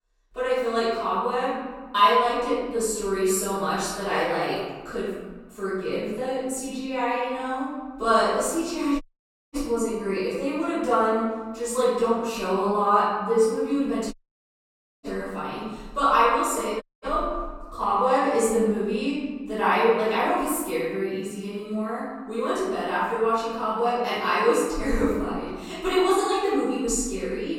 but i feel like cobweb i liked it the story so much that i like could f- forgive the cgi you know but the cgi just wasn't great if they would have done just like don't show a lot this movie would have been terrifying but i will say though cobweb is the movie that I like, I don't get scared very easy anymore. We went to bed after watching Cobweb and I was terrified. But it wasn't like the movie was scary.